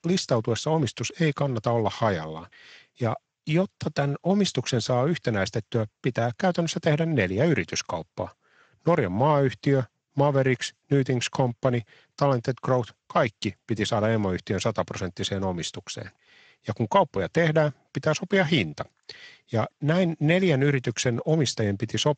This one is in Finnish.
listautuessa omistus ei kannata olla hajallaan. Ja jotta tämän omistuksen saa yhtenäistettyä, pitää käytännössä tehdä neljä yrityskauppaa. Norjan maayhtiö, Mavericks, Newtings Company, Talented Growth, kaikki piti saada emoyhtiön sataprosenttiseen omistukseen. Ja kun kauppoja tehdään, pitää sopia hinta. Ja näin neljän yrityksen omistajien piti